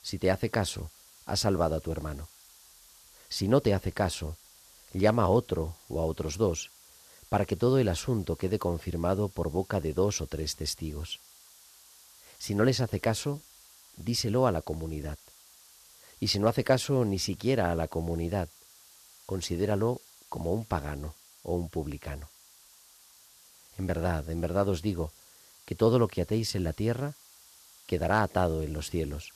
Si te hace caso, ha salvado a tu hermano. Si no te hace caso, llama a otro o a otros dos, para que todo el asunto quede confirmado por boca de dos o tres testigos. Si no les hace caso, Díselo a la comunidad. Y si no hace caso ni siquiera a la comunidad, considéralo como un pagano o un publicano. En verdad, en verdad os digo que todo lo que atéis en la tierra quedará atado en los cielos.